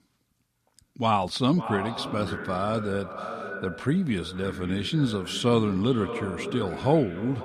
While some critics specify that the previous definitions of Southern literature still hold,